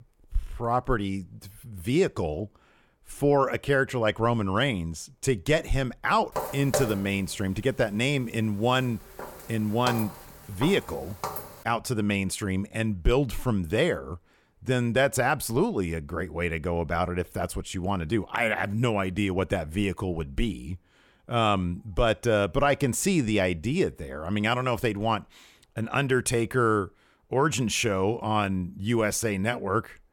property vehicle for a character like Roman Reigns to get him out into the mainstream to get that name in one in one vehicle out to the mainstream and build from there, then that's absolutely a great way to go about it if that's what you want to do. I have no idea what that vehicle would be, um, but uh, but I can see the idea there. I mean, I don't know if they'd want an Undertaker origin show on USA Network